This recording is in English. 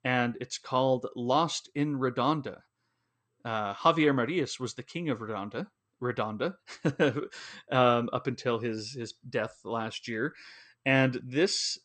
and it's called Lost in Redonda. Uh, Javier Marias was the king of Redonda, Redonda, um, up until his, his death last year. And this